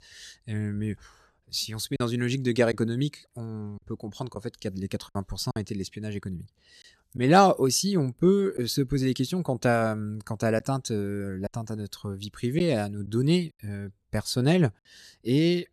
mais si on se met dans une logique de guerre économique, on peut comprendre qu'en fait les 80% étaient de l'espionnage économique. Mais là aussi, on peut se poser des questions quant à, quant à l'atteinte, l'atteinte à notre vie privée, à nos données personnelles, et